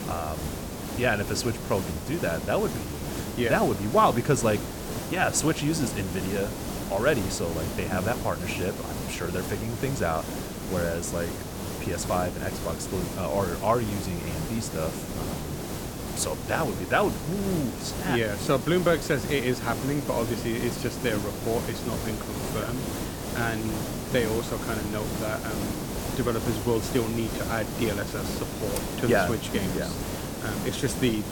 um, yeah and if a switch pro can do that that would be yeah that would be wild because like yeah switch uses nvidia already so like they mm-hmm. have that partnership i'm sure they're figuring things out whereas like ps5 and xbox still uh, are, are using amd stuff um so that would be, that would, ooh, snap. Yeah. So Bloomberg says it is happening, but obviously it's just their report. It's not been confirmed. Yeah. And they also kind of note that um, developers will still need to add DLSS support to yeah. the Switch games. Yeah. Um, it's just the